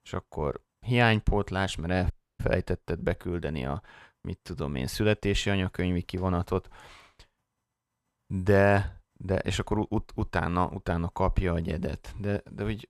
és akkor hiánypótlás, mert elfelejtetted beküldeni a, mit tudom én, születési anyakönyvi kivonatot, de, de és akkor ut, utána, utána, kapja a gyedet. De, de hogy,